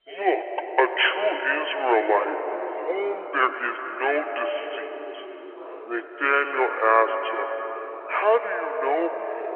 Look, a true Israelite in whom there is no deceit. Nathanael asked him, How do you know me?